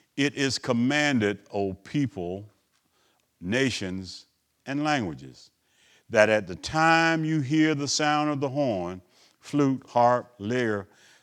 It is commanded, O people, nations, and languages, that at the time you hear the sound of the horn, flute, harp, lyre,